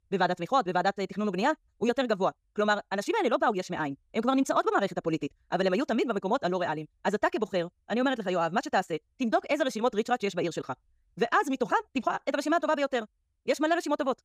תמיכות, בוועדת תכנון ובנייה, הוא יותר גבוה. כלומר, הנשים האלה לא באו יש מאין, הן כבר נמצאות במערכת הפוליטית, אבל הן היו תמיד במקומות הלא ריאליים. אז אתה כבוחר, אני אומרת לך יואב, מה שתעשה, תבדוק איזה רשימות ריצ'ראט שיש בעיר שלך, ואז מתוכם תמחה את הרשימה הטובה ביותר. יש מלא רשימות טובות.